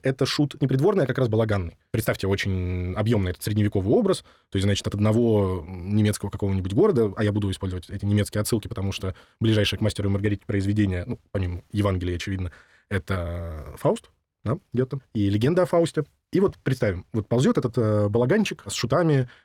это шут не придворный, а как раз балаганный представьте очень объемный этот средневековый образ, то есть, значит, от одного немецкого какого-нибудь города, а я буду использовать эти немецкие отсылки, потому что ближайшее к мастеру и Маргарите произведение, ну, помимо Евангелия, очевидно, это Фауст, да, где-то, и легенда о Фаусте. И вот представим, вот ползет этот балаганчик с шутами,